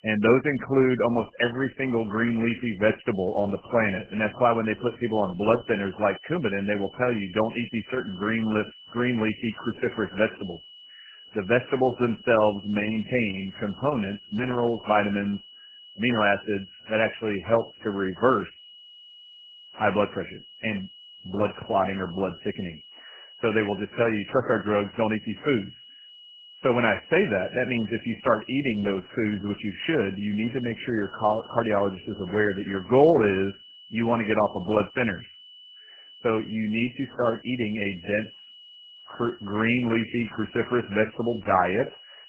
and those include almost every single green leafy vegetable on the planet and that's why when they put people on blood thinners like coumadin they will tell you don't eat these certain green leaf green leafy cruciferous vegetables the vegetables themselves maintain components minerals vitamins amino acids that actually help to reverse high blood pressure and Blood clotting or blood thickening. So, they will just tell you, trust our drugs, don't eat these foods. So, when I say that, that means if you start eating those foods, which you should, you need to make sure your cardiologist is aware that your goal is you want to get off of blood thinners. So, you need to start eating a dense, cr- green, leafy, cruciferous vegetable diet